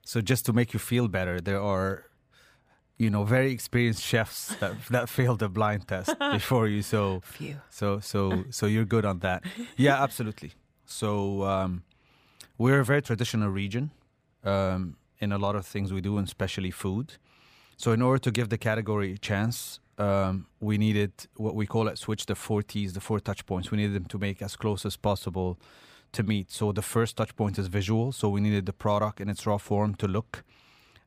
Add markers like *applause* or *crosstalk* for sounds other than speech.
so just to make you feel better there are you know very experienced chefs that, *laughs* that failed a blind test before *laughs* you so *phew*. so so, *laughs* so you're good on that yeah absolutely so um, we're a very traditional region um, in a lot of things we do and especially food so, in order to give the category a chance, um, we needed what we call it, switch the four T's, the four touch points. We needed them to make as close as possible to meat. So, the first touch point is visual. So, we needed the product in its raw form to look